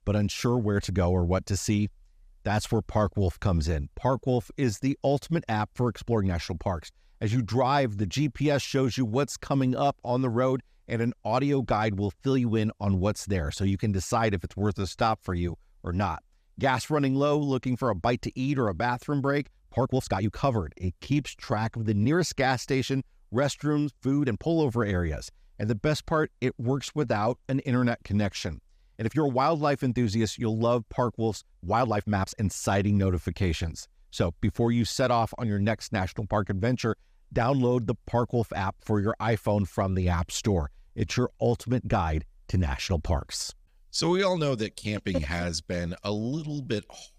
but unsure where to go or what to see? That's where Park Wolf comes in. Park Wolf is the ultimate app for exploring national parks. As you drive, the GPS shows you what's coming up on the road and an audio guide will fill you in on what's there so you can decide if it's worth a stop for you or not. Gas running low, looking for a bite to eat or a bathroom break? parkwolf's got you covered it keeps track of the nearest gas station restrooms food and pullover areas and the best part it works without an internet connection and if you're a wildlife enthusiast you'll love parkwolf's wildlife maps and sighting notifications so before you set off on your next national park adventure download the park parkwolf app for your iphone from the app store it's your ultimate guide to national parks so, we all know that camping has been a little bit